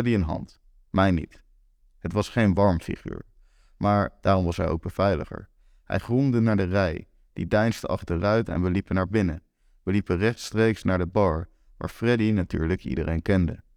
een hand. Mij niet. Het was geen warm figuur. Maar daarom was hij ook beveiliger. Hij gromde naar de rij. Die deinsde achteruit en we liepen naar binnen. We liepen rechtstreeks naar de bar, waar Freddy natuurlijk iedereen kende.